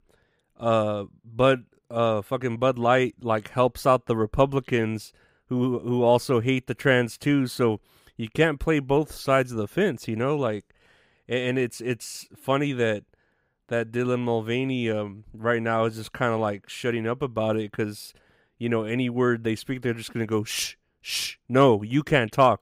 uh, bud uh, fucking bud light like helps out the republicans. Who, who also hate the trans too. So you can't play both sides of the fence, you know. Like, and it's it's funny that that Dylan Mulvaney um, right now is just kind of like shutting up about it because you know any word they speak they're just gonna go shh shh. No, you can't